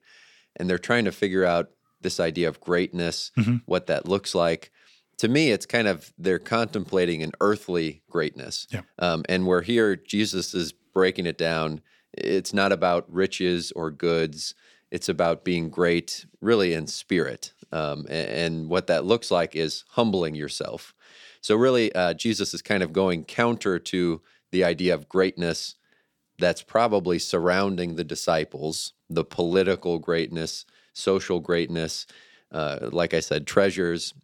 and they're trying to figure out this idea of greatness, mm-hmm. what that looks like. To me, it's kind of, they're contemplating an earthly greatness. Yeah. Um, and we're here, Jesus is breaking it down. It's not about riches or goods, it's about being great, really, in spirit. Um, and, and what that looks like is humbling yourself. So, really, uh, Jesus is kind of going counter to the idea of greatness. That's probably surrounding the disciples, the political greatness, social greatness, uh, like I said, treasures.